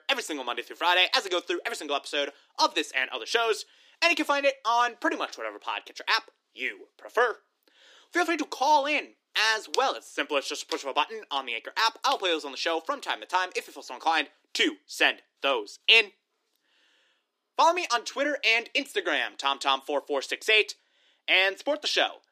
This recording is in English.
every single Monday through Friday as I go through every single episode of this and other shows. And you can find it on pretty much whatever podcatcher app you prefer. Feel free to call in as well as it's simple as it's just a push a button on the Anchor app. I'll play those on the show from time to time if you feel so inclined to send those in. Follow me on Twitter and Instagram, TomTom4468, and support the show.